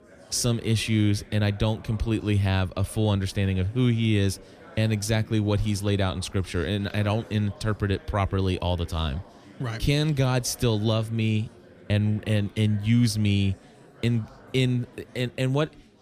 some issues and I don't completely have a full understanding of who he is and exactly what he's laid out in Scripture and I don't interpret it properly all the time, right? Can God still love me and and and use me in in in and what